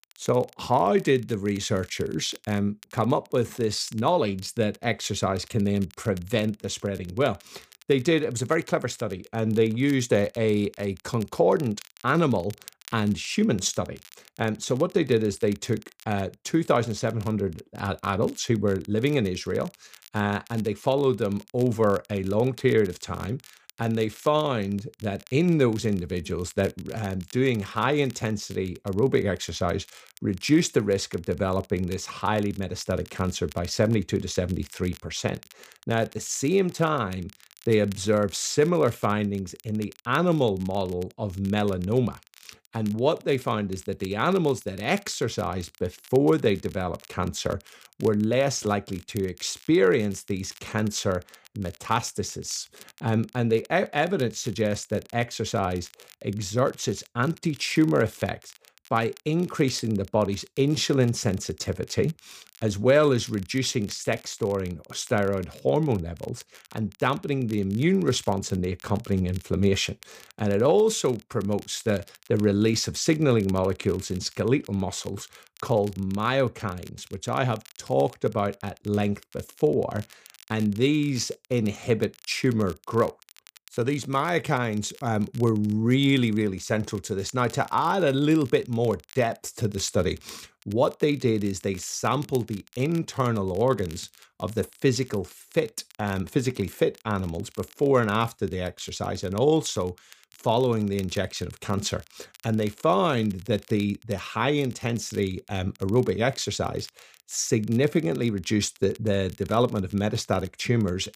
So, how did the researchers um, come up with this knowledge that exercise can then prevent the spreading? Well, they did, it was a very clever study, and they used a, a, a concordant animal. And human study, and um, so what they did is they took uh, two thousand seven hundred ad- adults who were living in Israel, uh, and they followed them over a long period of time, and they found that in those individuals that um, doing high intensity aerobic exercise reduced the risk of developing this highly metastatic cancer by seventy two to seventy three percent. Now at the same time, they observed similar findings in the animal model of melanoma and what they found is that the animals that exercised before they developed cancer were less likely to experience these cancer metastases um, and the e- evidence suggests that exercise exerts its anti-tumor effects by increasing the body's insulin sensitivity, as well as reducing sex storing steroid hormone levels and dampening the immune response and the accompanying inflammation, and it also promotes the, the release of signalling molecules in skeletal muscles called myokines, which I have talked about at length before, and these inhibit tumour growth. So these myokines um, were really, really central to this. Now, to add a little bit more depth to the study, what they did is they sampled the internal organs of the physical fit, um, physically fit animals before and after the exercise, and also following the injection of cancer. And they found that the, the high intensity um, aerobic exercise. Significantly reduced the, the development of metastatic tumors